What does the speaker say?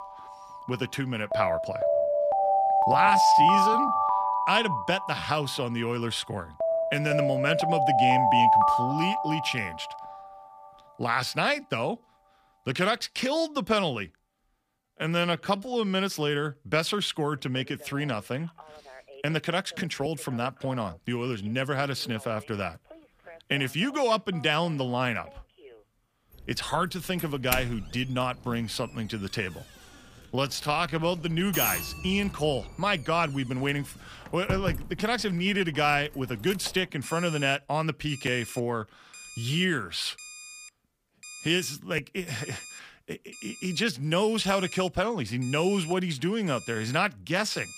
with a two minute power play. Last season, I'd have bet the house on the Oilers scoring, and then the momentum of the game being completely changed. Last night, though, the Canucks killed the penalty. And then a couple of minutes later, Besser scored to make it three 0 and the Canucks controlled from that point on. The Oilers never had a sniff after that. And if you go up and down the lineup, it's hard to think of a guy who did not bring something to the table. Let's talk about the new guys. Ian Cole, my God, we've been waiting. For, like the Canucks have needed a guy with a good stick in front of the net on the PK for years. His like. He just knows how to kill penalties. He knows what he's doing out there. He's not guessing.